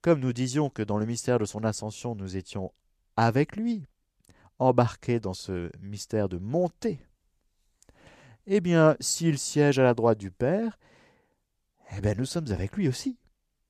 comme nous disions que dans le mystère de son ascension, nous étions avec lui, embarqués dans ce mystère de montée. Eh bien, s'il siège à la droite du Père, eh bien, nous sommes avec lui aussi.